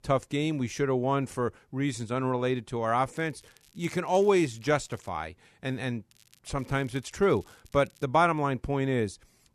Tough game. We should have won for reasons unrelated to our offense. You can always justify and, and sometimes it's true, but the bottom line point is